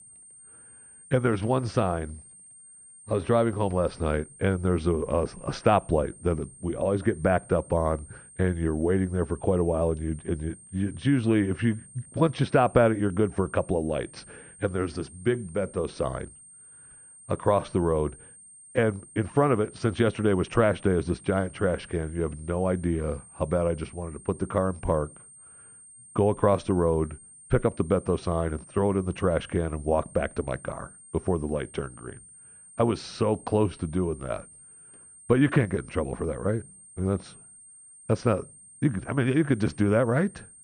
And there's one sign. I was driving home last night, and there's a, a, a stoplight that we always get backed up on, and you're waiting there for quite a while. And, you, and you, you, it's usually, if you, once you stop at it, you're good for a couple of lights. And there's this big Beto sign across the road. And in front of it, since yesterday was trash day, is this giant trash can. You have no idea how bad I just wanted to put the car in park, go across the road. Pick up the Betho sign and throw it in the trash can and walk back to my car before the light turned green. I was so close to doing that, but you can't get in trouble for that, right? I mean, that's that's not, you could, I mean, you could just do that, right?